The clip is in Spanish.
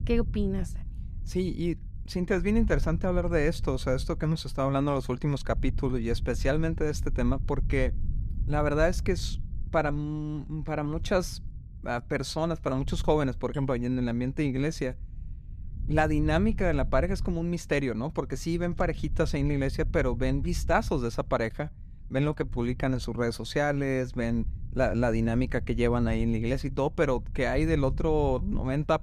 ¿Qué opinas, Dani? Sí, y Cintia, es bien interesante hablar de esto, o sea, esto que hemos estado hablando en los últimos capítulos y especialmente de este tema, porque la verdad es que para, para muchas personas, para muchos jóvenes, por ejemplo, en el ambiente de la iglesia, la dinámica de la pareja es como un misterio, ¿no? Porque sí, ven parejitas ahí en la iglesia, pero ven vistazos de esa pareja, ven lo que publican en sus redes sociales, ven la, la dinámica que llevan ahí en la iglesia y todo, pero que hay del otro